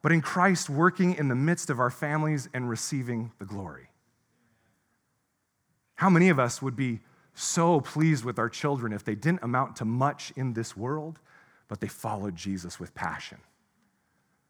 but in Christ working in the midst of our families and receiving the glory. How many of us would be so pleased with our children if they didn't amount to much in this world, but they followed Jesus with passion?